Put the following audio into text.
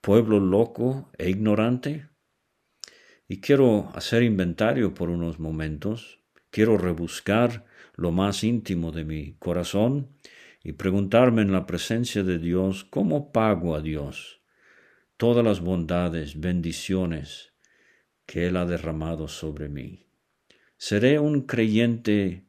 Pueblo loco e ignorante. Y quiero hacer inventario por unos momentos. Quiero rebuscar lo más íntimo de mi corazón y preguntarme en la presencia de Dios, ¿cómo pago a Dios todas las bondades, bendiciones que Él ha derramado sobre mí? Seré un creyente